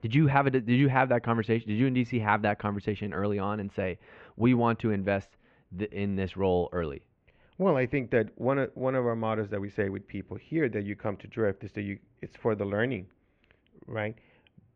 did you have it? did you have that conversation did you and dc have that conversation early on and say we want to invest the, in this role early well i think that one of one of our models that we say with people here that you come to drift is that you it's for the learning Right,